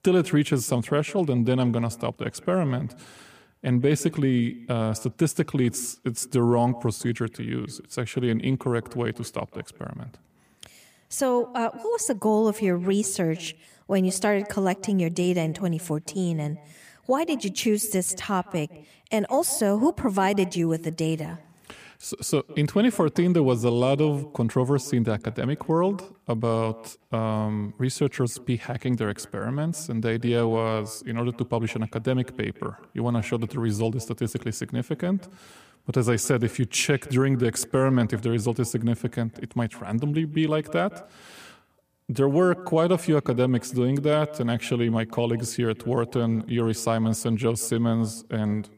it reaches some threshold and then i'm going to stop the experiment and basically uh, statistically it's, it's the wrong procedure to use it's actually an incorrect way to stop the experiment so uh, what was the goal of your research when you started collecting your data in 2014 and why did you choose this topic? And also, who provided you with the data? So, so in 2014, there was a lot of controversy in the academic world about um, researchers p hacking their experiments. And the idea was in order to publish an academic paper, you want to show that the result is statistically significant. But as I said, if you check during the experiment if the result is significant, it might randomly be like that. There were quite a few academics doing that and actually my colleagues here at Wharton Yuri Simons and Joe Simmons and